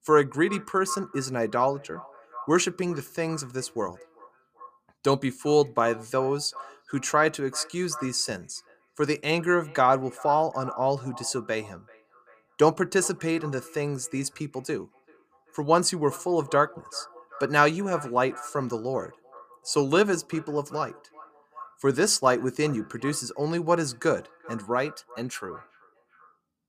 For a greedy person is an idolater, worshipping the things of this world. Don't be fooled by those who try to excuse these sins, for the anger of God will fall on all who disobey Him. Don't participate in the things these people do. For once you were full of darkness, but now you have light from the Lord. So live as people of light, for this light within you produces only what is good and right and true.